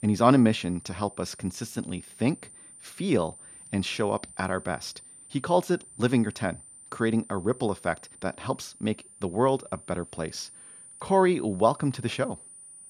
And he's on a mission to help us consistently think, feel, and show up at our best. He calls it Living Your 10, creating a ripple effect that helps make the world a better place. Corey, welcome to the show.